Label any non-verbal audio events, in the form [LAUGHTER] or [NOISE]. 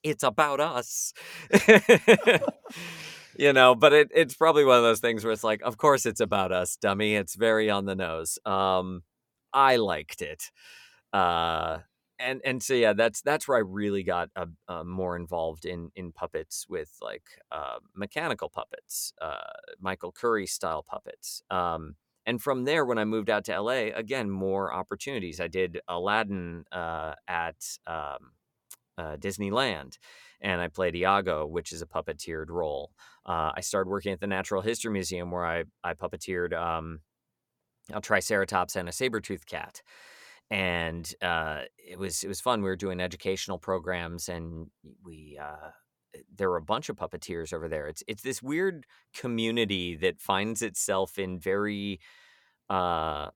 it's about us, [LAUGHS] [LAUGHS] you know, but it, it's probably one of those things where it's like, of course, it's about us, dummy. It's very on the nose. Um, I liked it. Uh, and, and so, yeah, that's, that's where I really got a, a more involved in, in puppets with like, uh, mechanical puppets, uh, Michael Curry style puppets. Um, and from there, when I moved out to LA, again more opportunities. I did Aladdin uh, at um, uh, Disneyland, and I played Iago, which is a puppeteered role. Uh, I started working at the Natural History Museum, where I I puppeteered um, a Triceratops and a saber tooth cat, and uh, it was it was fun. We were doing educational programs, and we. Uh, there are a bunch of puppeteers over there. It's it's this weird community that finds itself in very